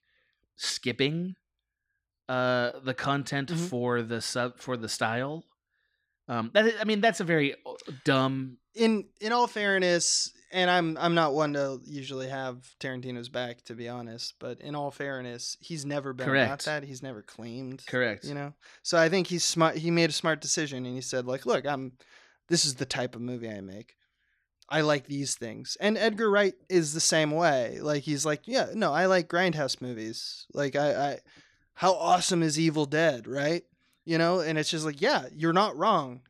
skipping uh the content mm-hmm. for the sub for the style. Um That is, I mean, that's a very dumb. In in all fairness, and I'm I'm not one to usually have Tarantino's back to be honest. But in all fairness, he's never been about that. He's never claimed. Correct. You know. So I think he's smart. He made a smart decision, and he said, like, look, I'm. This is the type of movie I make i like these things and edgar wright is the same way like he's like yeah no i like grindhouse movies like i, I how awesome is evil dead right you know and it's just like yeah you're not wrong